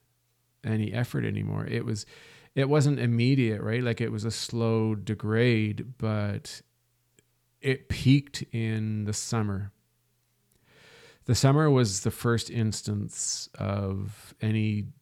any effort anymore it was it wasn't immediate right like it was a slow degrade but it peaked in the summer the summer was the first instance of any